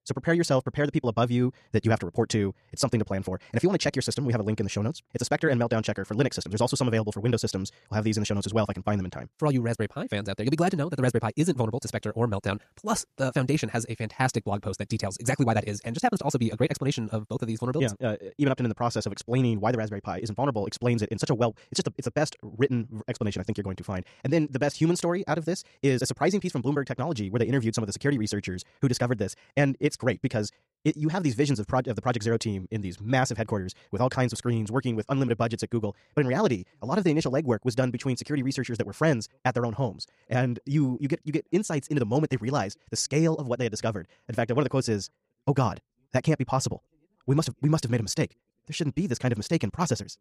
So, prepare yourself, prepare the people above you that you have to report to. It's something to plan for. And if you want to check your system, we have a link in the show notes. It's a Spectre and Meltdown checker for Linux systems. There's also some available for Windows systems. We'll have these in the show notes as well if I can find them in time. For all you Raspberry Pi fans out there, you'll be glad to know that the Raspberry Pi isn't vulnerable to Spectre or Meltdown, plus, the foundation has a fantastic blog post that details exactly why that is and just happens to also be a great explanation of both of these vulnerabilities. Yeah. Uh, even Upton, in the process of explaining why the Raspberry Pi isn't vulnerable, explains it in such a well. It's just the best written explanation I think you're going to find. And then the best human story out of this is a surprising piece from Bloomberg Technology where they interviewed some of the security researchers who discovered this. And it's great because. It, you have these visions of, Pro, of the Project Zero team in these massive headquarters with all kinds of screens working with unlimited budgets at Google. But in reality, a lot of the initial legwork was done between security researchers that were friends at their own homes. And you, you, get, you get insights into the moment they realized the scale of what they had discovered. In fact, one of the quotes is Oh, God, that can't be possible. We must have, we must have made a mistake. There shouldn't be this kind of mistake in processors.